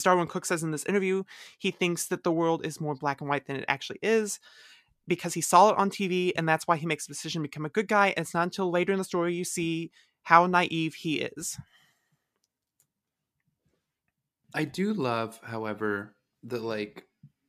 Darwin Cook says in this interview, he thinks that the world is more black and white than it actually is. Because he saw it on TV and that's why he makes the decision to become a good guy, and it's not until later in the story you see how naive he is. I do love, however, that like